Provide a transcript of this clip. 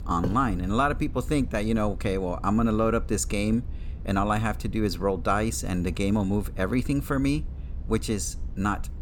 online, and a lot of people think that you know, okay, well, I'm gonna load up this game and all i have to do is roll dice and the game will move everything for me which is not